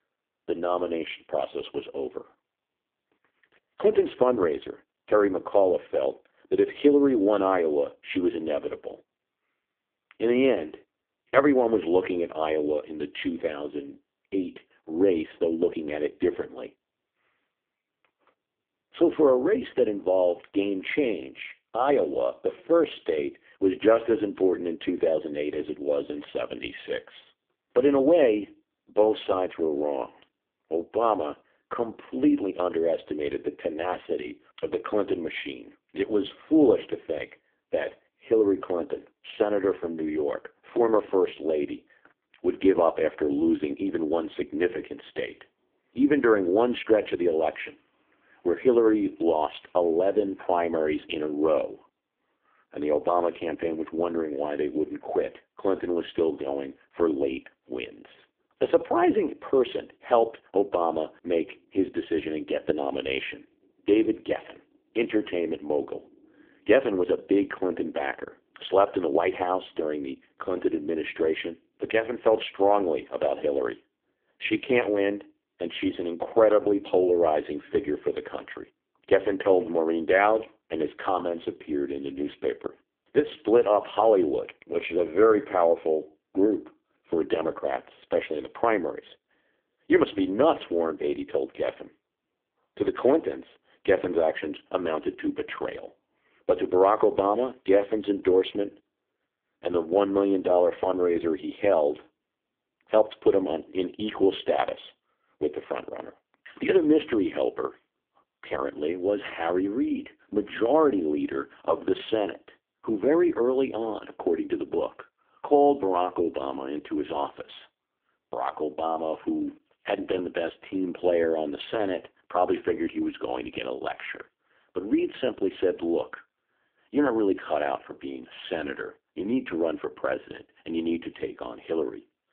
the nomination process was over. clinton's fundraiser, terry mccullough, felt that if hillary won iowa, she was inevitable. in the end, everyone was looking at iowa in the 2008 race, though looking at it differently. so for a race that involved game change, iowa, the first state, was just as important in 2008 as it was in 76. but in a way, both sides were wrong. Obama completely underestimated the tenacity of the Clinton machine. It was foolish to think that Hillary Clinton, senator from New York, former first lady, would give up after losing even one significant state. Even during one stretch of the election, where Hillary lost 11 primaries in a row, and the Obama campaign was wondering why they wouldn't quit, Clinton was still going for late wins. A surprising person helped Obama make his decision and get the nomination. David Geffen, entertainment mogul. Geffen was a big Clinton backer, slept in the White House during the Clinton administration. But Geffen felt strongly about Hillary. She can't win, and she's an incredibly polarizing figure for the country. Geffen told Maureen Dowd, and his comments appeared in the newspaper. This split up Hollywood, which is a very powerful group. For Democrats, especially in the primaries. You must be nuts, Warren Beatty told Geffen. To the Clintons, Geffen's actions amounted to betrayal. But to Barack Obama, Geffen's endorsement and the $1 million fundraiser he held helped put him on, in equal status with the frontrunner. The other mystery helper, apparently, was Harry Reid, majority leader of the Senate, who very early on, according to the book, called barack obama into his office barack obama who hadn't been the best team player on the senate probably figured he was going to get a lecture but reed simply said look you're not really cut out for being a senator you need to run for president and you need to take on hillary